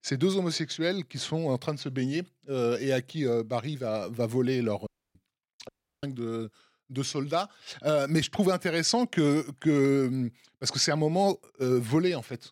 C'est deux homosexuels qui sont en train de se baigner euh, et à qui euh, Barry va, va voler leur euh, fringue de, de soldats, euh, mais je trouve intéressant que, que parce que c'est un moment euh, volé en fait